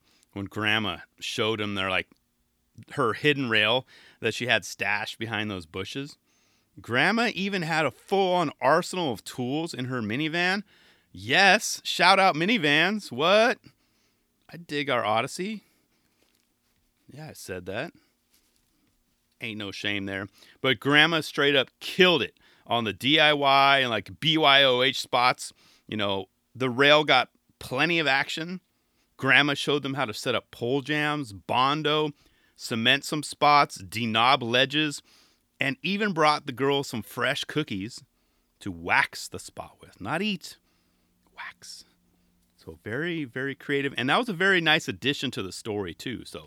when grandma showed them their like her hidden rail that she had stashed behind those bushes. Grandma even had a full on arsenal of tools in her minivan. Yes, shout out minivans. What? I dig our Odyssey. Yeah, I said that. Ain't no shame there. But grandma straight up killed it on the DIY and like BYOH spots. You know, the rail got plenty of action. Grandma showed them how to set up pole jams, bondo, cement some spots, denob ledges, and even brought the girls some fresh cookies to wax the spot with. Not eat, wax. So, very, very creative. And that was a very nice addition to the story, too. So,